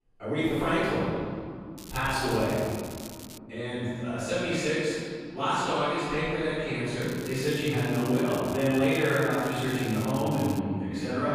aretha franklin passed away and uh, 76 Last August, pancreatic cancer. They said she had no will. Then later, after searching the home and et cetera,